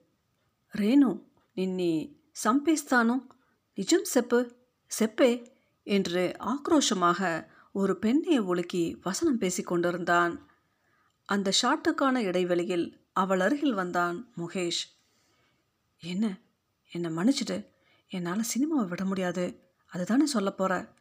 ரேணு நின்னி சம்பேஸ்தானும் நிஜம் செப்பு செப்பே என்று ஆக்ரோஷமாக ஒரு பெண்ணை ஒழுக்கி வசனம் பேசிக்கொண்டிருந்தான் அந்த ஷாட்டுக்கான இடைவெளியில் அவள் அருகில் வந்தான் முகேஷ் என்ன என்னை மன்னிச்சுட்டு என்னால் சினிமாவை விட முடியாது அதுதானே சொல்லப்போற